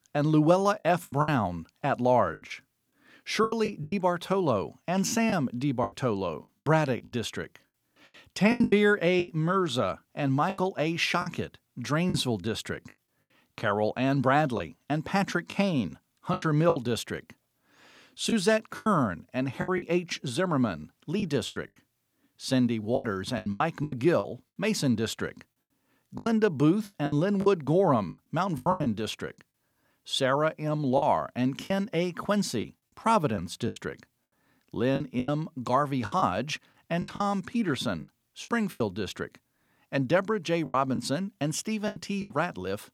and Luella F. Brown at large. Shirley D. Bartolo and Sam D Bartolo, Braddock District. Tanveer A. Mirza and Michael A. Shockett, Drainsville District. Carol Ann Bradley and Patrick Kane, Hunter Mill District. Suzette Kern and Harry H. Zimmerman, Lee District. Cindy Waters and Mike McGill, Mason District. Glenda Booth and Linwood Gorham, Mount Vernon District. Sarah M. Lar and Ken A. Quincy, Providence District. Lynn M. Garvey Hodge and Tom Peterson, Springfield District. And Deborah J. Robinson and Stephen T. Ratliff,